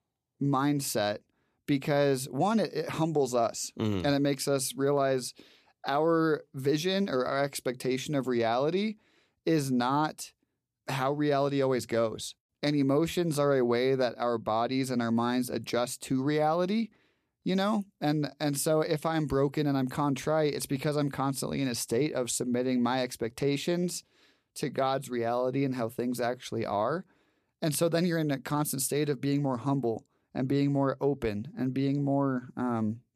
mindset, because one, it, it humbles us, mm-hmm. and it makes us realize our vision or our expectation of reality is not how reality always goes. And emotions are a way that our bodies and our minds adjust to reality, you know. And and so, if I'm broken and I'm contrite, it's because I'm constantly in a state of submitting my expectations to God's reality and how things actually are. And so then you're in a constant state of being more humble and being more open and being more. Um,